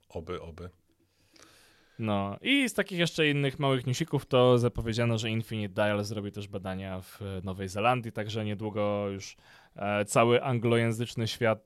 oby, oby. No i z takich jeszcze innych małych nisików to zapowiedziano, że Infinite Dial zrobi też badania w Nowej Zelandii. Także niedługo już. Cały anglojęzyczny świat